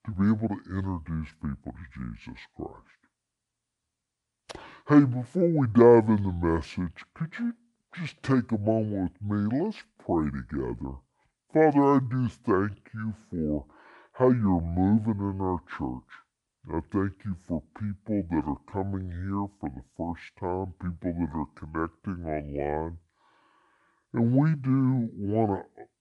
to be able to introduce people to Jesus Christ. Hey, before we dive in the message, could you just take a moment with me? Let's pray together. Father, I do thank you for how you're moving in our church. I thank you for people that are coming here for the first time, people that are connecting online. And we do want to